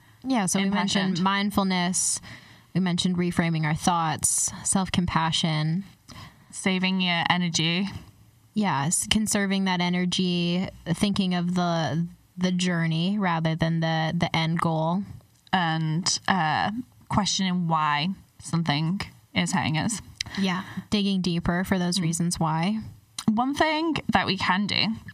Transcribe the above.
Yeah, so we mentioned mindfulness, we mentioned reframing our thoughts, self compassion, saving your energy. Yes, conserving that energy, thinking of the, the journey rather than the, the end goal, and uh, questioning why something is hitting us yeah digging deeper for those mm. reasons why one thing that we can do